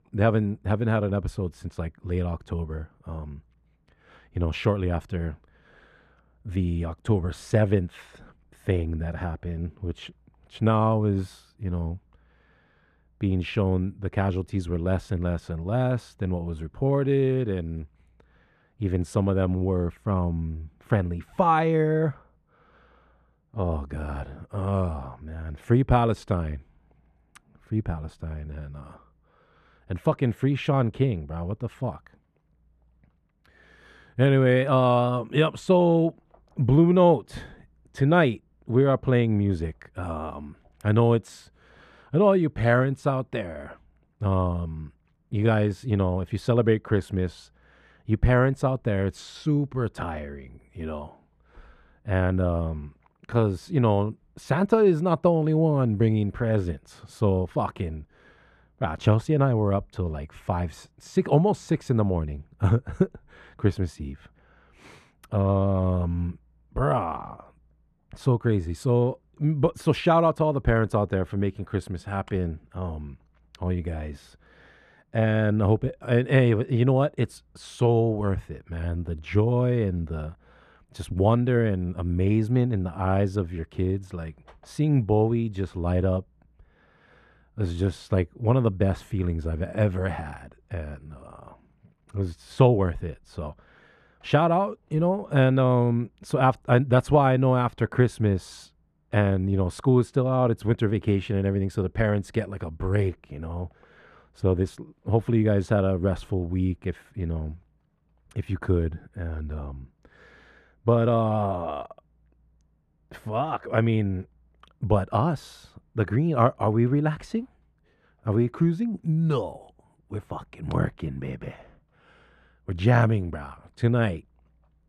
they haven't haven't had an episode since like late October, um, you know, shortly after the October seventh thing that happened, which, which now is you know. Being shown the casualties were less and less and less than what was reported, and even some of them were from friendly fire. Oh God! Oh man! Free Palestine! Free Palestine! And uh, and fucking free Sean King, bro! What the fuck? Anyway, uh, yep. So, Blue Note tonight we are playing music. Um, I know it's. And all you parents out there, um, you guys, you know, if you celebrate Christmas, you parents out there, it's super tiring, you know, and because um, you know Santa is not the only one bringing presents, so fucking. Bruh, Chelsea and I were up to like five, six, almost six in the morning, Christmas Eve, um, bruh. so crazy, so. But so, shout out to all the parents out there for making Christmas happen, um, all you guys. And I hope it, and, and hey, you know what, it's so worth it, man. The joy and the just wonder and amazement in the eyes of your kids like seeing Bowie just light up is just like one of the best feelings I've ever had, and uh, it was so worth it. So, shout out, you know, and um, so after I, that's why I know after Christmas and you know school is still out it's winter vacation and everything so the parents get like a break you know so this hopefully you guys had a restful week if you know if you could and um but uh fuck i mean but us the green are are we relaxing are we cruising no we're fucking working baby we're jamming bro tonight